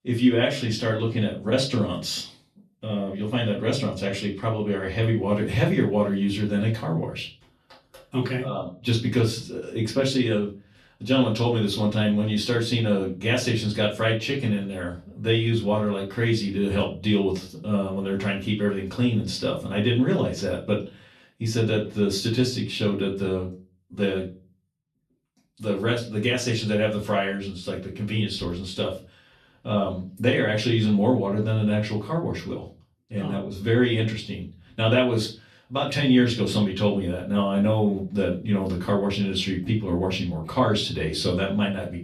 if you actually start looking at restaurants uh, you'll find that restaurants actually probably are a heavy water heavier water user than a car wash okay um, just because especially of, a gentleman told me this one time when you start seeing a gas station's got fried chicken in there, they use water like crazy to help deal with uh, when they're trying to keep everything clean and stuff. And I didn't realize that, but he said that the statistics showed that the the the rest the gas stations that have the fryers and it's like the convenience stores and stuff um, they are actually using more water than an actual car wash will. And oh. that was very interesting. Now, that was about 10 years ago, somebody told me that. Now, I know that, you know, the car washing industry, people are washing more cars today. So that might not be